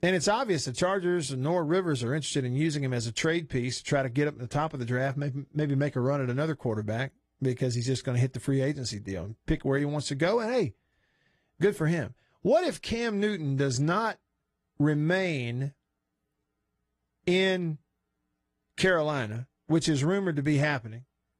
And it's obvious the Chargers and North Rivers are interested in using him as a trade piece to try to get up to the top of the draft, maybe make a run at another quarterback because he's just going to hit the free agency deal and pick where he wants to go. And hey, good for him. What if Cam Newton does not remain? in Carolina which is rumored to be happening